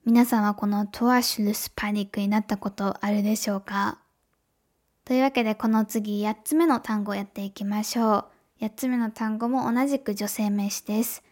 皆さんはこのトワシュルスパニックになったことあるでしょうかというわけでこの次8つ目の単語をやっていきましょう。8つ目の単語も同じく女性名詞です